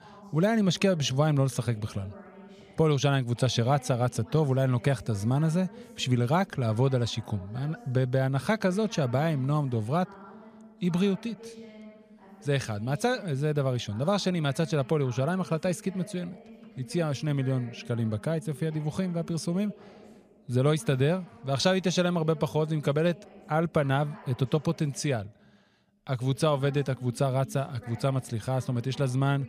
אולי אני משקיע בשבועיים לא לשחק בכלל. הפועל ירושלים קבוצה שרצה, רצה טוב, אולי אני לוקח את הזמן הזה, בשביל רק לעבוד על השיקום. בהנ... בהנחה כזאת שהבעיה עם נועם דוברת היא בריאותית. זה אחד. מהצד... זה דבר ראשון. דבר שני, מהצד של הפועל ירושלים, החלטה עסקית מצוינת. הציעה שני מיליון שקלים בקיץ, לפי הדיווחים והפרסומים, זה לא יסתדר, ועכשיו היא תשלם הרבה פחות, היא מקבלת על פניו את אותו פוטנציאל. הקבוצה עובדת, הקבוצה רצה, הקבוצה מצליחה, זאת אומרת, יש לה זמן